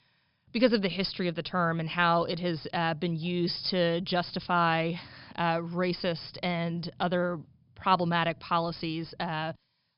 because of the history of the term and how it has uh, been used to justify uh, racist and other problematic policies, uh,